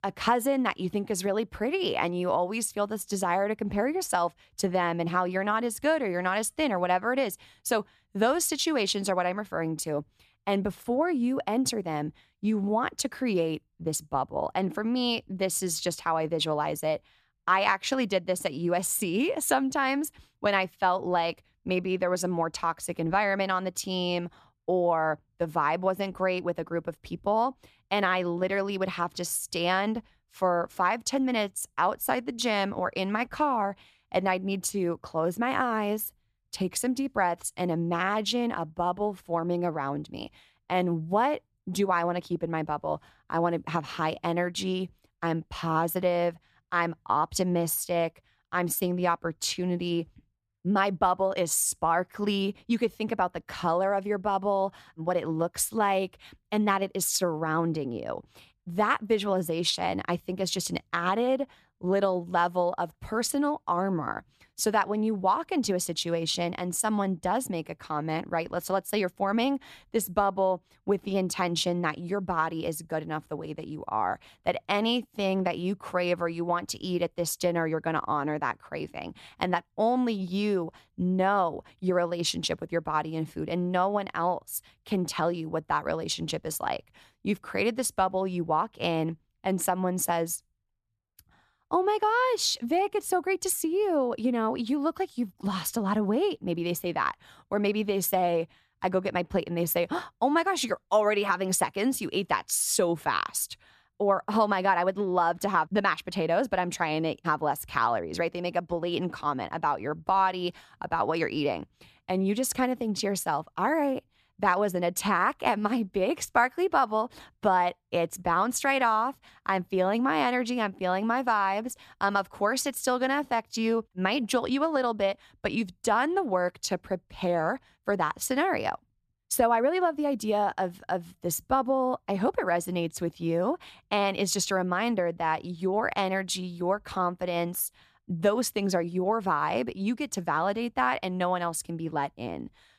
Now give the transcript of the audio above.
a cousin that you think is really pretty and you always feel this desire to compare yourself to them and how you're not as good or you're not as thin or whatever it is. So, those situations are what I'm referring to. And before you enter them, you want to create this bubble. And for me, this is just how I visualize it. I actually did this at USC sometimes when I felt like, Maybe there was a more toxic environment on the team, or the vibe wasn't great with a group of people. And I literally would have to stand for five, 10 minutes outside the gym or in my car, and I'd need to close my eyes, take some deep breaths, and imagine a bubble forming around me. And what do I want to keep in my bubble? I want to have high energy. I'm positive. I'm optimistic. I'm seeing the opportunity. My bubble is sparkly. You could think about the color of your bubble, what it looks like, and that it is surrounding you. That visualization, I think, is just an added little level of personal armor so that when you walk into a situation and someone does make a comment right let's so let's say you're forming this bubble with the intention that your body is good enough the way that you are that anything that you crave or you want to eat at this dinner you're going to honor that craving and that only you know your relationship with your body and food and no one else can tell you what that relationship is like you've created this bubble you walk in and someone says Oh my gosh, Vic, it's so great to see you. You know, you look like you've lost a lot of weight. Maybe they say that. Or maybe they say, I go get my plate and they say, Oh my gosh, you're already having seconds. You ate that so fast. Or, Oh my God, I would love to have the mashed potatoes, but I'm trying to have less calories, right? They make a blatant comment about your body, about what you're eating. And you just kind of think to yourself, All right. That was an attack at my big sparkly bubble, but it's bounced right off. I'm feeling my energy. I'm feeling my vibes. Um, of course, it's still gonna affect you, might jolt you a little bit, but you've done the work to prepare for that scenario. So I really love the idea of, of this bubble. I hope it resonates with you and is just a reminder that your energy, your confidence, those things are your vibe. You get to validate that and no one else can be let in